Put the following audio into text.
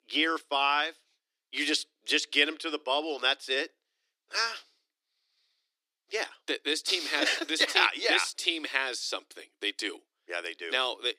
Year 5 you just just get him to the bubble and that's it ah. yeah the, this team has this yeah, team, yeah. this team has something they do yeah they do now the,